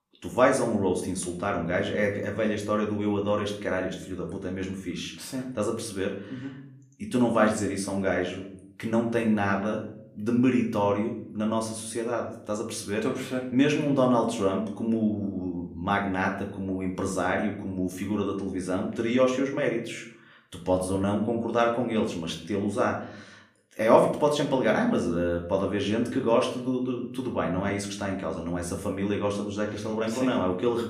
Tu vais a um roast insultar um gajo, é a velha história do eu adoro este caralho, este filho da puta, é mesmo fixe. Estás a perceber? E tu não vais dizer isso a um gajo que não tem nada de meritório na nossa sociedade. Estás a a perceber? Mesmo um Donald Trump, como magnata, como empresário, como figura da televisão, teria os seus méritos. Tu podes ou não concordar com eles, mas tê-los há. É óbvio que tu podes sempre ligar, ah, mas uh, pode haver gente que gosta do, do tudo bem, não é isso que está em causa. Não é essa família que gosta do José Castelo Branco Sim. ou não. É o que ele